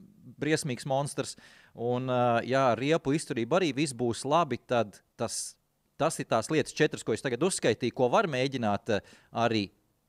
briesmīgs monstrs, un uh, ja riepu izturība arī būs labi, tad tas, tas ir tās lietas, četras, ko es tagad uzskaitīju, ko varam mēģināt arī.